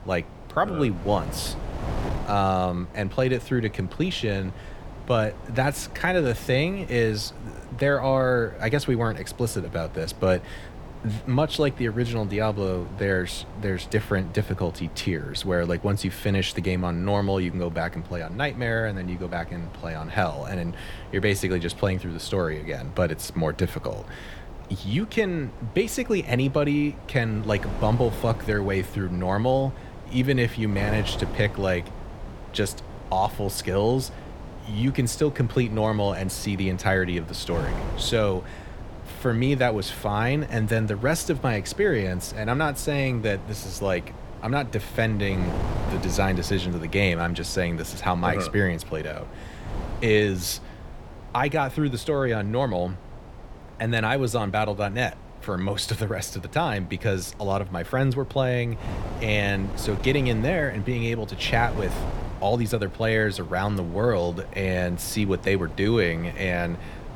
like probably yeah. once um, and played it through to completion but that's kind of the thing is there are i guess we weren't explicit about this but th- much like the original diablo there's there's different difficulty tiers where like once you finish the game on normal you can go back and play on nightmare and then you go back and play on hell and then you're basically just playing through the story again but it's more difficult you can basically anybody can like bumblefuck their way through normal even if you manage to pick like just awful skills you can still complete normal and see the entirety of the story so for me that was fine and then the rest of my experience and i'm not saying that this is like i'm not defending the design decisions of the game i'm just saying this is how my uh-huh. experience played out is i got through the story on normal and then i was on battle.net for most of the rest of the time because a lot of my friends were playing and so getting in there and being able to chat with all these other players around the world and see what they were doing and